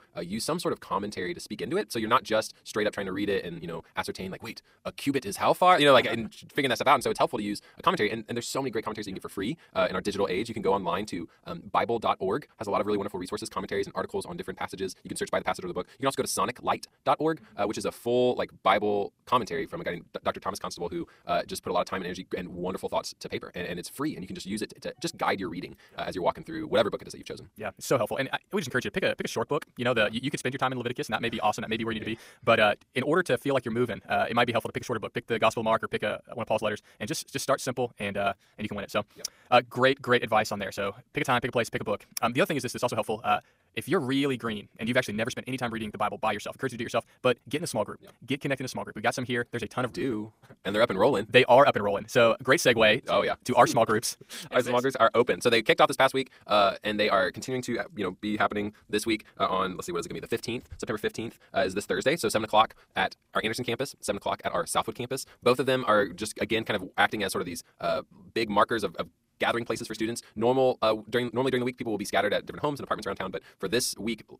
uh, use some sort of commentary to speak into it. So you're not just straight up trying to read it and, you know, ascertain, like, wait, a cubit is how far? You know, like, and figuring that stuff out. And so it's helpful to use a commentary. And, and there's so many great commentaries that you can get for free uh, in our digital age. You can go online to. Um, bible.org has a lot of really wonderful resources commentaries and articles on different passages you can search by the passage or the book you can also go to soniclight.org uh, which is a full like bible commentary from a guy named D- dr thomas constable who uh, just put a lot of time and energy and wonderful thoughts to paper and, and it's free and you can just use it to, to just guide your reading uh, as you're walking through whatever book it is that you've chosen, yeah, it's so helpful. And I, we just encourage you to pick a pick a short book. You know, the yeah. you, you could spend your time in Leviticus, and that may yeah. be awesome. That may be where you need hey. to be. But uh, in order to feel like you're moving, uh, it might be helpful to pick a shorter book. Pick the Gospel of Mark, or pick a one of Paul's letters, and just just start simple, and uh, and you can win it. So, yeah. uh, great, great advice on there. So, pick a time, pick a place, pick a book. Um, the other thing is this is also helpful uh, if you're really green and you've actually never spent any time reading the bible by yourself I encourage you to do it yourself but get in a small group yeah. get connected in a small group we've got some here there's a ton I of do and they're up and rolling they are up and rolling so great segue oh yeah to our small groups our small this. groups are open so they kicked off this past week uh, and they are continuing to uh, you know be happening this week uh, on let's see what is it going to be the 15th september 15th uh, is this thursday so 7 o'clock at our Anderson campus, seven o'clock at our Southwood campus. Both of them are just again kind of acting as sort of these uh, big markers of, of gathering places for students. Normal uh, during normally during the week, people will be scattered at different homes and apartments around town. But for this week,